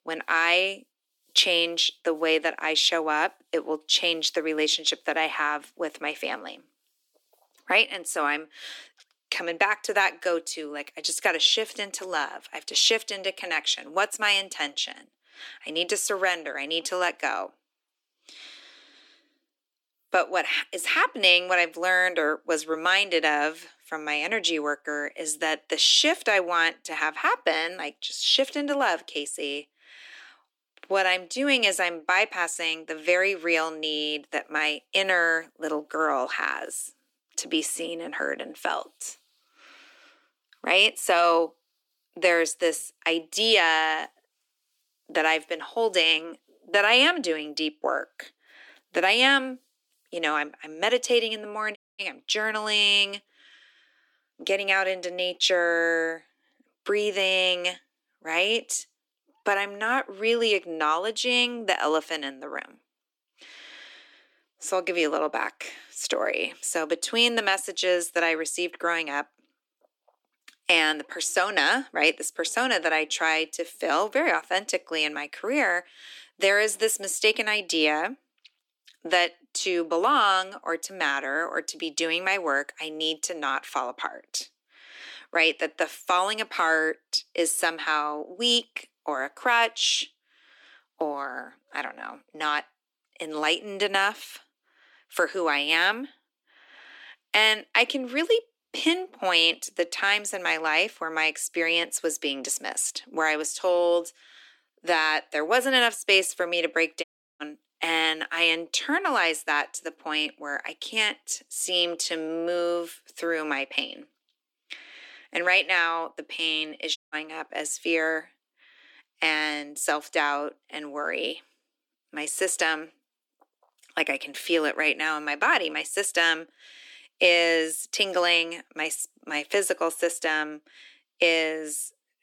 when i Change the way that I show up. It will change the relationship that I have with my family. Right. And so I'm coming back to that go to like, I just got to shift into love. I have to shift into connection. What's my intention? I need to surrender. I need to let go. But what is happening, what I've learned or was reminded of from my energy worker is that the shift I want to have happen, like just shift into love, Casey. What I'm doing is I'm bypassing the very real need that my inner little girl has to be seen and heard and felt. Right? So there's this idea that I've been holding that I am doing deep work, that I am, you know, I'm, I'm meditating in the morning, I'm journaling, getting out into nature, breathing, right? but i'm not really acknowledging the elephant in the room. So i'll give you a little back story. So between the messages that i received growing up and the persona, right? This persona that i tried to fill very authentically in my career, there is this mistaken idea that to belong or to matter or to be doing my work, i need to not fall apart. Right? That the falling apart is somehow weak. Or a crutch, or I don't know, not enlightened enough for who I am. And I can really pinpoint the times in my life where my experience was being dismissed, where I was told that there wasn't enough space for me to break down. And I internalize that to the point where I can't seem to move through my pain. And right now, the pain is showing up as fear and self-doubt and worry. My system like I can feel it right now in my body. My system is tingling. My my physical system is